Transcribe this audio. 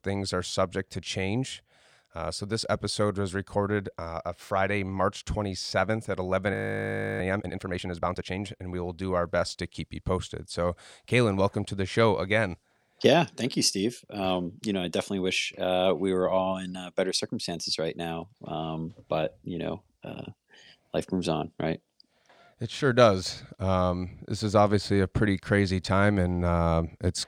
things are subject to change. Uh, so, this episode was recorded a uh, Friday, March twenty-seventh at eleven a.m. And information is bound to change, and we will do our best to keep you posted. So, Kaylin, welcome to the show again. Yeah, thank you, Steve. Um, you know, I definitely wish uh, we were all in uh, better circumstances right now, um, but you know, uh, life moves on, right? It sure does. Um, this is obviously a pretty crazy time, and uh, it's,